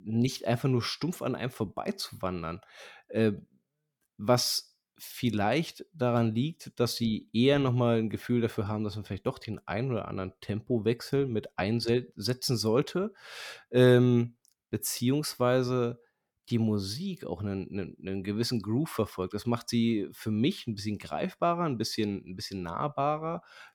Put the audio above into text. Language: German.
nicht einfach nur stumpf an einem vorbeizuwandern. Äh, was vielleicht daran liegt, dass sie eher nochmal ein Gefühl dafür haben, dass man vielleicht doch den ein oder anderen Tempowechsel mit einsetzen sollte, ähm, beziehungsweise die Musik auch einen, einen, einen gewissen Groove verfolgt. Das macht sie für mich ein bisschen greifbarer, ein bisschen, ein bisschen nahbarer,